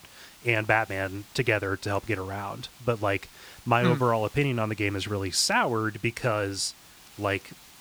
and batman together to help get around but like my mm. overall opinion on the game is really soured because like